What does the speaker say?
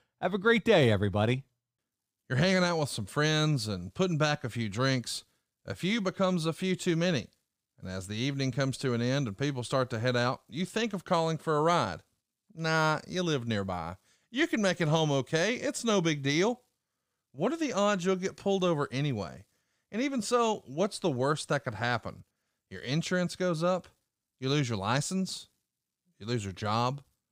have a great day everybody you're hanging out with some friends and putting back a few drinks a few becomes a few too many. And as the evening comes to an end and people start to head out, you think of calling for a ride. Nah, you live nearby. You can make it home okay. It's no big deal. What are the odds you'll get pulled over anyway? And even so, what's the worst that could happen? Your insurance goes up? You lose your license? You lose your job?